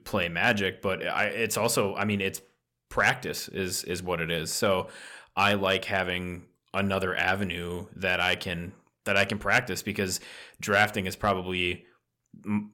play Magic, but I, it's also—I mean—it's practice is is what it is. So, I like having another avenue that I can that I can practice because drafting is probably